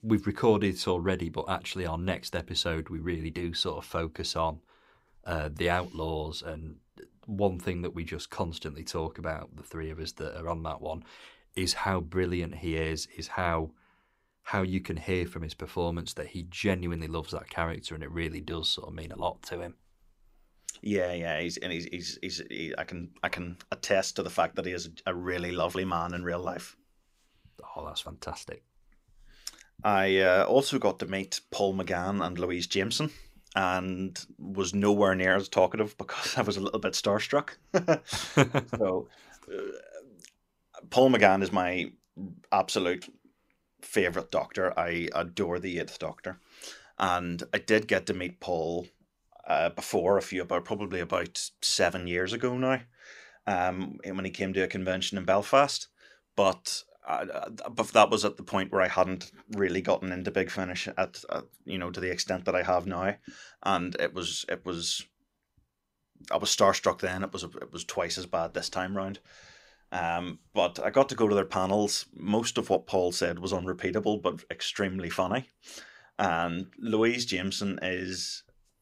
we've recorded it already, but actually, our next episode we really do sort of focus on uh, the outlaws. And one thing that we just constantly talk about, the three of us that are on that one, is how brilliant he is. Is how how you can hear from his performance that he genuinely loves that character, and it really does sort of mean a lot to him. Yeah, yeah, he's and he's he's he's he, I can I can attest to the fact that he is a really lovely man in real life. Oh, that's fantastic! I uh, also got to meet Paul McGann and Louise Jameson, and was nowhere near as talkative because I was a little bit starstruck. so, uh, Paul McGann is my absolute favorite Doctor. I adore the Eighth Doctor, and I did get to meet Paul. Uh, before a few about probably about seven years ago now, um, when he came to a convention in Belfast, but I, I, that was at the point where I hadn't really gotten into Big Finish at, at you know to the extent that I have now, and it was it was, I was starstruck then. It was it was twice as bad this time round, um. But I got to go to their panels. Most of what Paul said was unrepeatable but extremely funny, and Louise Jameson is.